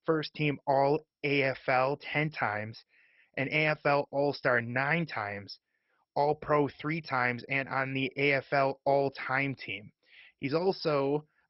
first team All AFL ten times. An AFL All Star nine times, All Pro three times, and on the AFL All Time Team, he's also